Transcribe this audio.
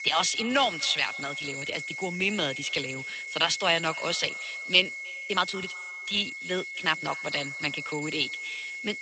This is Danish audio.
det er også enormt svært mad, de laver. Det, altså, det går med mad, de skal lave. Så der står jeg nok også af. Men det er meget tydeligt... De ved knap nok, hvordan man kan koge et æg. Men